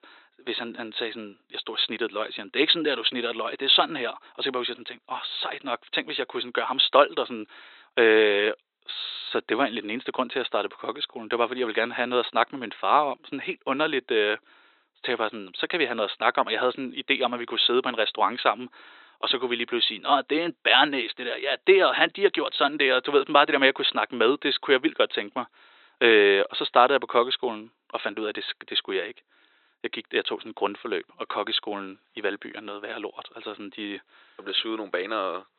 hvis han, han sagde sådan, jeg står og et løg, siger han, det er ikke sådan der, du snitter et løg, det er sådan her, og så kan jeg, bare, jeg sådan tænke, åh, oh, sejt nok, tænk, hvis jeg kunne sådan, gøre ham stolt og sådan, øh, så det var egentlig den eneste grund til, at starte på kokkeskolen. Det var bare, fordi jeg ville gerne have noget at snakke med min far om. Sådan helt underligt. Øh, så, jeg sådan, så kan vi have noget at snakke om. jeg havde sådan en idé om, at vi kunne sidde på en restaurant sammen, og så kunne vi lige pludselig sige, at det er en bærenæs, det der. Ja, det er, og han, de har gjort sådan der. Og du ved, bare det der med, at jeg kunne snakke med, det kunne jeg vildt godt tænke mig. Øh, og så startede jeg på kokkeskolen og fandt ud af, at det, det skulle jeg ikke. Jeg, gik, jeg tog sådan en grundforløb, og kokkeskolen i Valby er noget værre lort. Altså sådan, de... Der blev nogle baner. Og...